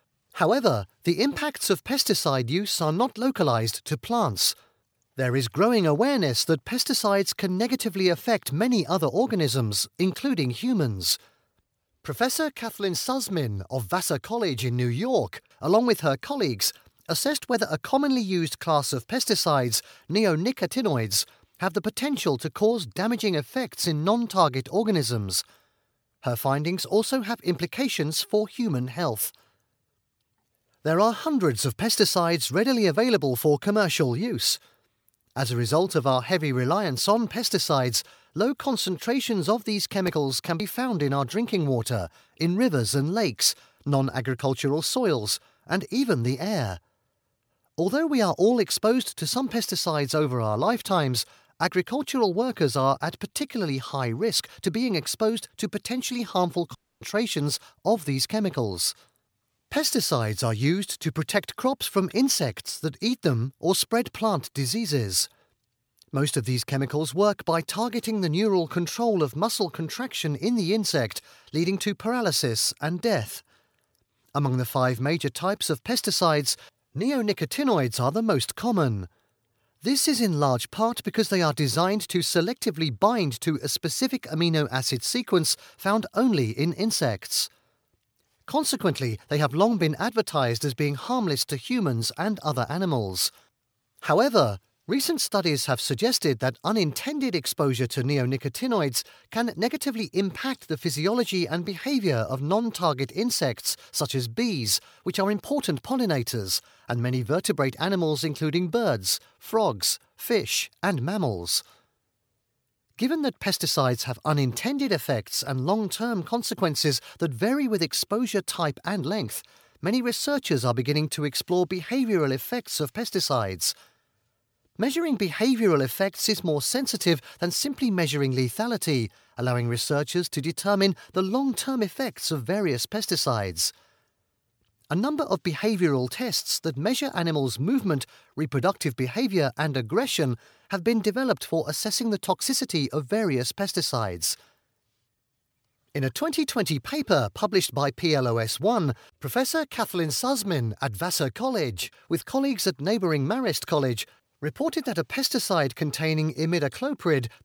However, the impacts of pesticide use are not localised to plants. There is growing awareness that pesticides can negatively affect many other organisms, including humans. Professor Kathleen Sussman of Vassar College in New York, along with her colleagues, assessed whether a commonly used class of pesticides, neonicotinoids, have the potential to cause damaging effects in non target organisms. Her findings also have implications for human health. There are hundreds of pesticides readily available for commercial use. As a result of our heavy reliance on pesticides, low concentrations of these chemicals can be found in our drinking water, in rivers and lakes, non agricultural soils, and even the air. Although we are all exposed to some pesticides over our lifetimes, agricultural workers are at particularly high risk to being exposed to potentially harmful concentrations of these chemicals. Pesticides are used to protect crops from insects that eat them or spread plant diseases. Most of these chemicals work by targeting the neural control of muscle contraction in the insect, leading to paralysis and death. Among the five major types of pesticides, neonicotinoids are the most common. This is in large part because they are designed to selectively bind to a specific amino acid sequence found only in insects. Consequently, they have long been advertised as being harmless to humans and other animals. However, recent studies have suggested that unintended exposure to neonicotinoids can negatively impact the physiology and behavior of non-target insects such as bees, which are important pollinators, and many vertebrate animals, including birds, frogs, fish, and mammals. Given that pesticides have unintended effects and long term consequences that vary with exposure type and length, many researchers are beginning to explore behavioural effects of pesticides. Measuring behavioural effects is more sensitive than simply measuring lethality, allowing researchers to determine the long term effects of various pesticides. A number of behavioural tests that measure animals' movement, reproductive behaviour, and aggression have been developed for assessing the toxicity of various pesticides. In a 2020 paper published by PLOS One, Professor Kathleen Sussman at Vassar College, with colleagues at neighbouring Marist College, reported that a pesticide containing imidacloprid,